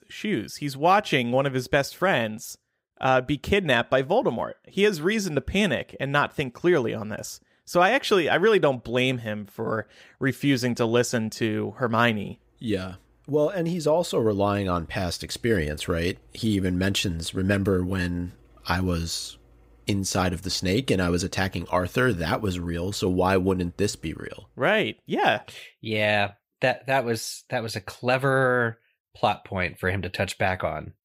shoes. He's watching one of his best friends uh, be kidnapped by Voldemort. He has reason to panic and not think clearly on this. So I actually, I really don't blame him for refusing to listen to Hermione. Yeah. Well, and he's also relying on past experience, right? He even mentions, remember when. I was inside of the snake and I was attacking Arthur that was real so why wouldn't this be real Right yeah yeah that that was that was a clever plot point for him to touch back on